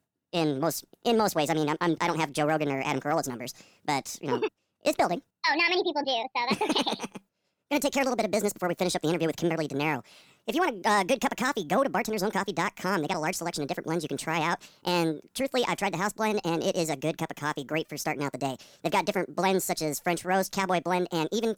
in most in most ways, I mean, I'm I'm I am i do not have Joe Rogan or Adam Carolla's numbers, but you know, it's building. Oh, not many people do, so that's okay. I'm gonna take care of a little bit of business before we finish up the interview with Kimberly DeNaro. If you want a, a good cup of coffee, go to BartendersOwnCoffee.com. They got a large selection of different blends you can try out. And truthfully, I've tried the house blend, and it is a good cup of coffee, great for starting out the day. They've got different blends such as French roast, cowboy blend, and even